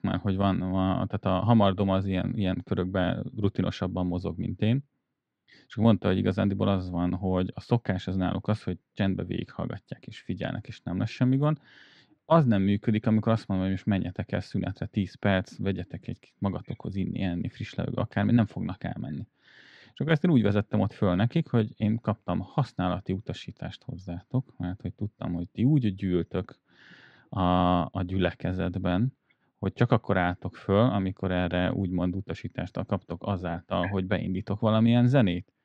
már, hogy van, ma, tehát a hamardom az ilyen, ilyen körökben rutinosabban mozog, mint én. És akkor mondta, hogy igazándiból az van, hogy a szokás az náluk az, hogy csendben végighallgatják, és figyelnek, és nem lesz semmi gond az nem működik, amikor azt mondom, hogy most menjetek el szünetre 10 perc, vegyetek egy magatokhoz inni, enni friss levegő, akármi, nem fognak elmenni. És akkor ezt én úgy vezettem ott föl nekik, hogy én kaptam használati utasítást hozzátok, mert hogy tudtam, hogy ti úgy gyűltök a, a gyülekezetben, hogy csak akkor álltok föl, amikor erre úgymond utasítást kaptok azáltal, hogy beindítok valamilyen zenét.